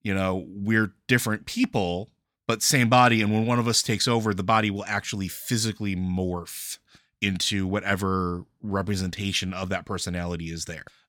you know we're different people but same body and when one of us takes over the body will actually physically morph into whatever representation of that personality is there